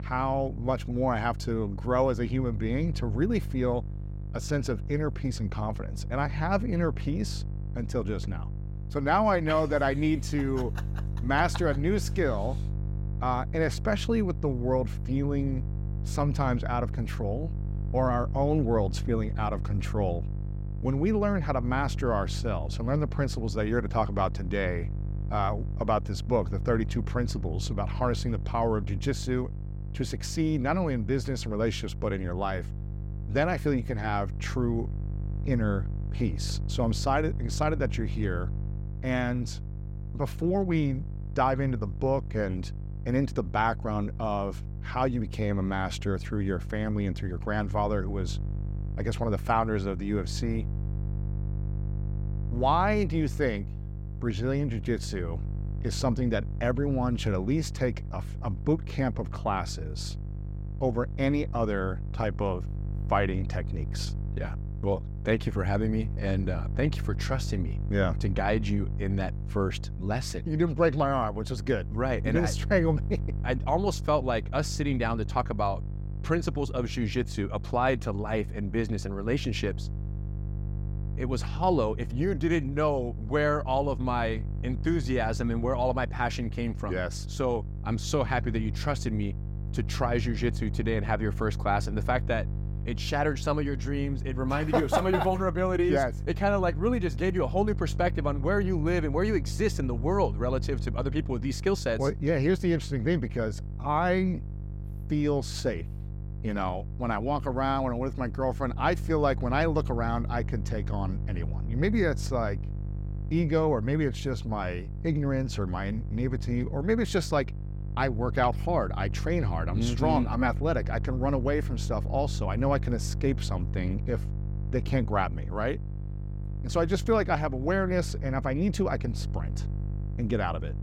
how much more i have to grow as a human being to really feel a sense of inner peace and confidence. and i have inner peace until just now. so now i know that i need to master a new skill. Uh, and especially with the world feeling sometimes out of control, or our own worlds feeling out of control, when we learn how to master ourselves and so learn the principles that you're to talk about today, uh, about this book, the 32 principles about harnessing the power of jujitsu to succeed not only in business and relationships but in your life. Then I feel you can have true inner peace. So I'm excited excited that you're here. And before we dive into the book and and into the background of how you became a master through your family and through your grandfather, who was I guess one of the founders of the UFC. Why do you think? Brazilian Jiu Jitsu is something that everyone should at least take a, a boot camp of classes over any other type of fighting techniques. Yeah. Well, thank you for having me and uh, thank you for trusting me yeah. to guide you in that first lesson. You didn't break my arm, which was good. Right. You and it strangled me. I almost felt like us sitting down to talk about principles of Jiu Jitsu applied to life and business and relationships it was hollow if you didn't know where all of my enthusiasm and where all of my passion came from yes so i'm so happy that you trusted me to try jiu-jitsu today and have your first class and the fact that it shattered some of your dreams it reminded you of some of your vulnerabilities yes. it kind of like really just gave you a whole new perspective on where you live and where you exist in the world relative to other people with these skill sets well, yeah here's the interesting thing because i feel safe you know, when I walk around, when I'm with my girlfriend, I feel like when I look around, I can take on anyone. Maybe it's like ego, or maybe it's just my ignorance or my naivety, or maybe it's just like I work out hard, I train hard, I'm mm-hmm. strong, I'm athletic, I can run away from stuff also. I know I can escape something if they can't grab me, right? And so I just feel like I have awareness, and if I need to, I can sprint and get out of it.